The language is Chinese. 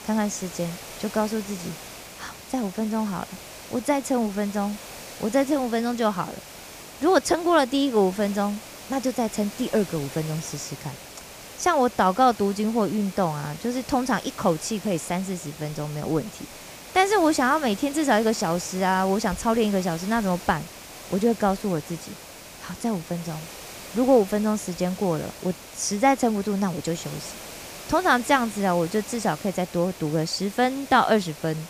看看时间，就告诉自己，好、哦，再五分钟好了，我再撑五分钟，我再撑五分钟就好了。如果撑过了第一个五分钟，那就再撑第二个五分钟试试看。像我祷告、读经或运动啊，就是通常一口气可以三四十分钟没有问题。但是我想要每天至少一个小时啊，我想操练一个小时，那怎么办？我就会告诉我自己，好，再五分钟。如果五分钟时间过了，我实在撑不住，那我就休息。通常这样子啊，我就至少可以再多读个十分到二十分